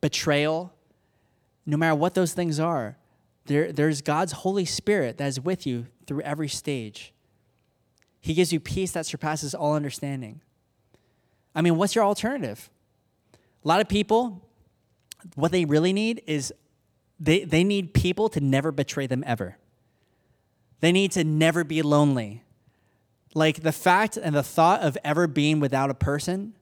betrayal no matter what those things are, there, there's God's Holy Spirit that is with you through every stage. He gives you peace that surpasses all understanding. I mean, what's your alternative? A lot of people, what they really need is they, they need people to never betray them ever. They need to never be lonely. Like the fact and the thought of ever being without a person,